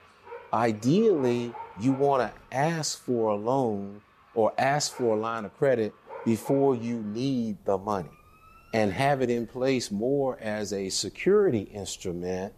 ideally you want to ask for a loan or ask for a line of credit before you need the money and have it in place more as a security instrument